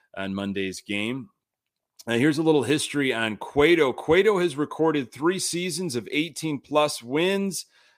on Monday's game. Now here's a little history on Cueto. Cueto has recorded three seasons of 18 plus wins,